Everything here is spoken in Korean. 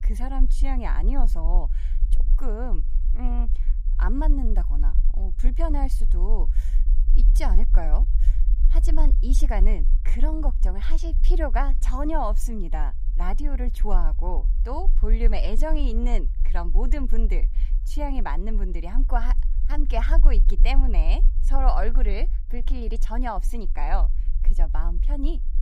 그 사람 취향이 아니어서 조금 음안 맞는다거나 어, 불편해할 수도. 있지 않을까요? 하지만 이 시간은 그런 걱정을 하실 필요가 전혀 없습니다. 라디오를 좋아하고 또 볼륨에 애정이 있는 그런 모든 분들 취향에 맞는 분들이 함께 하고 있기 때문에 서로 얼굴을 붉힐 일이 전혀 없으니까요. 그저 마음 편히